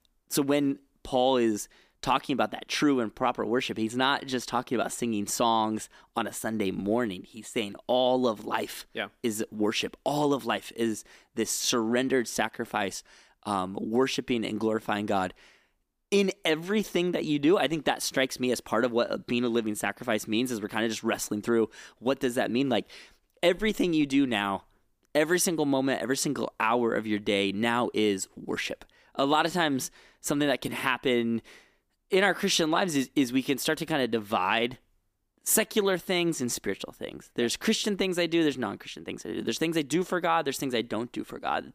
So when Paul is talking about that true and proper worship, he's not just talking about singing songs on a Sunday morning. He's saying all of life yeah. is worship, all of life is this surrendered sacrifice, um, worshiping and glorifying God. In everything that you do, I think that strikes me as part of what being a living sacrifice means, as we're kind of just wrestling through what does that mean? Like everything you do now, every single moment, every single hour of your day now is worship. A lot of times, something that can happen in our Christian lives is, is we can start to kind of divide secular things and spiritual things. There's Christian things I do, there's non Christian things I do, there's things I do for God, there's things I don't do for God.